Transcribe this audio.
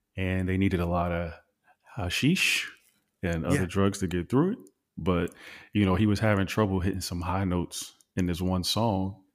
and they needed a lot of hashish and other yeah. drugs to get through it. But, you know, he was having trouble hitting some high notes in this one song.